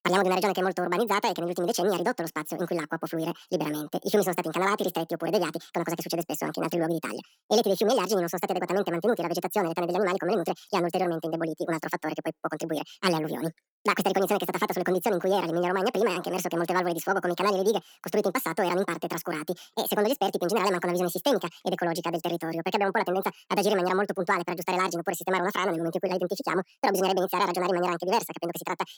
Parliamo di una regione che è molto urbanizzata e che negli ultimi decenni ha ridotto lo spazio in cui l'acqua può fluire liberamente. I fiumi sono stati incanalati, ristretti oppure deviati, che è una cosa che succede spesso anche in altri luoghi d'Italia. E i letti dei fiumi e gli argini non sono stati adeguatamente mantenuti e la vegetazione e le tane degli animali, come le nutre, li hanno ulteriormente indeboliti, un altro fattore che poi può contribuire alle alluvioni. Da questa ricognizione che è stata fatta sulle condizioni in cui era l'Emilia Romagna prima è anche emerso che molte valvole di sfogo come i canali e le dighe costruite in passato erano in parte trascurati e secondo gli esperti più in generale manca una visione sistemica ed ecologica del territorio perché abbiamo un po' la tendenza ad agire in maniera molto puntuale per aggiustare l'argine oppure sistemare una frana nel momento in cui la identifichiamo però bisognerebbe iniziare a ragionare in maniera anche diversa capendo che si tratta